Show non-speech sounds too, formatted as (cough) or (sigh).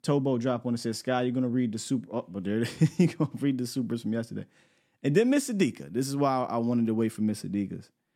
Tobo dropped one and said, "Sky, you're gonna read the Super, Oh, but (laughs) you're gonna read the Supers from yesterday." And then Miss Adika, this is why I wanted to wait for Miss Adika's,